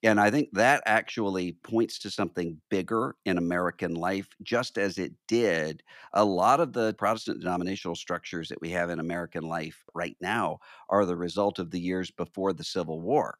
And I think that actually points to something bigger in American life, just as it did a lot of the Protestant denominational structures that we have in American life right now are the result of the years before the Civil War